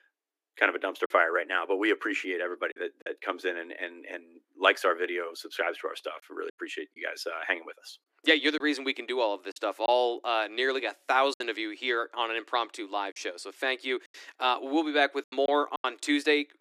kind of a dumpster fire right now, but we appreciate everybody that that comes in and and and likes our video, subscribes to our stuff. We really appreciate you guys uh, hanging with us. Yeah, you're the reason we can do all of this stuff. All, uh, nearly a thousand of you here on an impromptu live show. So, thank you. Uh, we'll be back with more on Tuesday